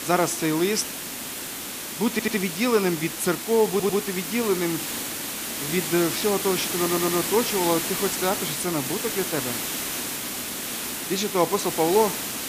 зараз цей лист, бути відділеним від церкови, бути відділеним від всього того, що тебе оточувало, ти хочеш сказати, що це набуток для тебе? Більше того, апостол Павло